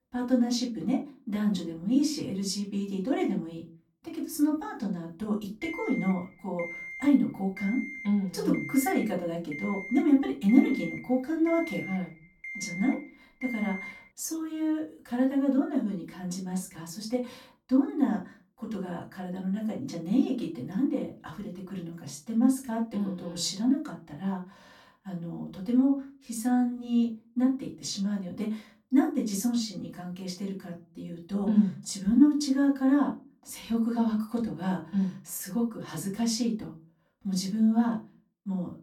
パートナーシップね男女でもいいし LGBT どれでもいい。だけどそのパートナーと行ってこいのこう愛の交換、うんうん、ちょっと臭い言い方だけどでもやっぱりエネルギーの交換ななわけじゃない、はい、だからそういう体がどんな風に感じますかそしてどんなことが体の中にじゃあ粘液って何で溢れてくるのか知ってますかってことを知らなかったら、うんうん、あのとても悲惨になっていってしまうのでで何で自尊心に関係してるかっていうと、うん、自分の内側から性欲が湧くことがすごく恥ずかしいと、うん、もう自分はもう